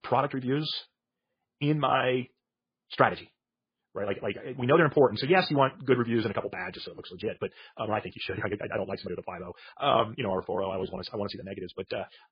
product reviews? in my strategy right like like we know they're important so yes you want good reviews and a couple bad just so it looks legit but um or i think you should i, I don't like somebody with a 5 um you know or 4-0 i always want to i want to see the negatives but uh